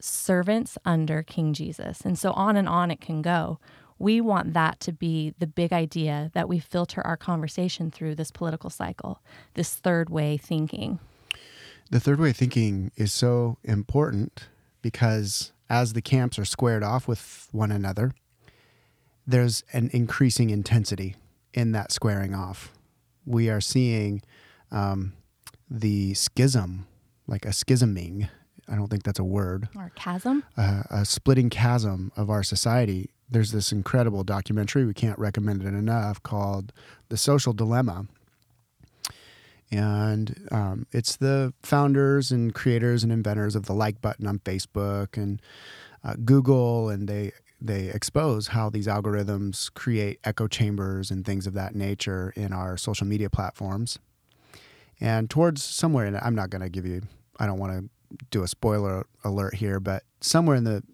servants under King Jesus. And so on and on it can go. We want that to be the big idea that we filter our conversation through this political cycle, this third way thinking. The third way thinking is so important because as the camps are squared off with one another, there's an increasing intensity in that squaring off. We are seeing um, the schism, like a schisming, I don't think that's a word. Or chasm? A, a splitting chasm of our society. There's this incredible documentary we can't recommend it enough called "The Social Dilemma," and um, it's the founders and creators and inventors of the like button on Facebook and uh, Google, and they they expose how these algorithms create echo chambers and things of that nature in our social media platforms. And towards somewhere in I'm not going to give you. I don't want to do a spoiler alert here but somewhere in the